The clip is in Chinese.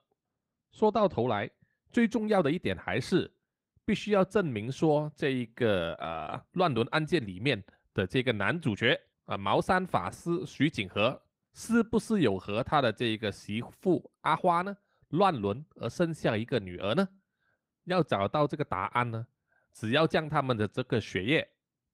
。说到头来，最重要的一点还是必须要证明说这一个呃乱伦案件里面的这个男主角啊，茅、呃、山法师徐景和是不是有和他的这个媳妇阿花呢乱伦而生下一个女儿呢？要找到这个答案呢，只要将他们的这个血液